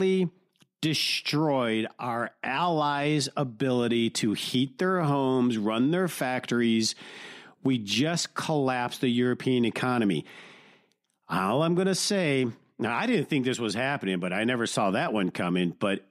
destroyed our allies' ability to heat their homes, run their factories. We just collapsed the European economy. All I'm going to say. Now I didn't think this was happening, but I never saw that one coming, but